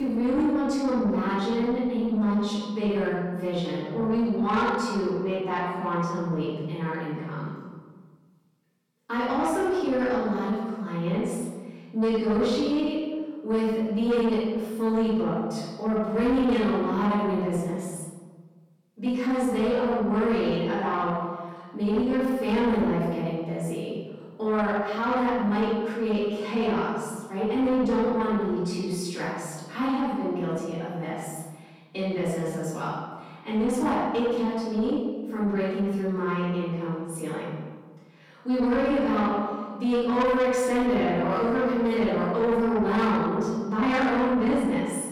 really want to imagine a much bigger vision, or we want to make that quantum leap in our income, I also hear a lot of clients negotiate with being fully booked or bringing in a lot of new business because they are worried about maybe their family life getting busy. Or how that might create chaos, right? And they don't wanna to be too stressed. I have been guilty of this in business as well. And guess what? It kept me from breaking through my income ceiling. We worry about being overextended or overcommitted or overwhelmed by our own business.